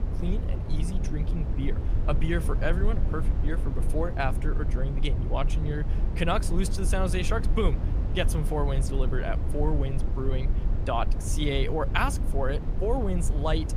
clean, and easy drinking beer. A beer for everyone, a perfect beer for before, after, or during the game. You watching your Canucks lose to the San Jose Sharks? Boom. Get some Four Winds delivered at fourwindsbrewing.ca or ask for it, Four Winds Light